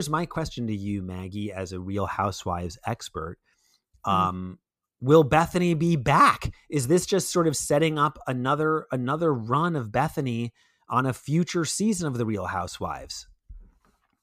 my question to you maggie as a real housewives expert mm-hmm. um, will bethany be back is this just sort of setting up another another run of bethany on a future season of the real housewives